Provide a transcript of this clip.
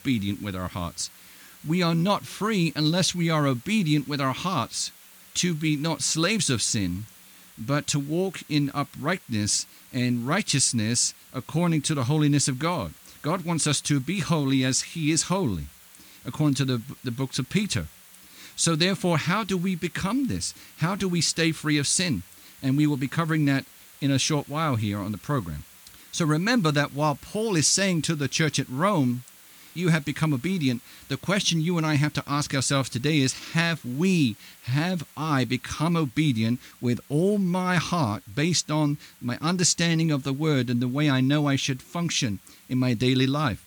with our hearts. We are not free unless we are obedient with our hearts to be not slaves of sin. But to walk in uprightness and righteousness according to the holiness of God. God wants us to be holy as he is holy, according to the books of Peter. So, therefore, how do we become this? How do we stay free of sin? And we will be covering that in a short while here on the program. So, remember that while Paul is saying to the church at Rome, you have become obedient. The question you and I have to ask ourselves today is Have we, have I become obedient with all my heart based on my understanding of the word and the way I know I should function in my daily life?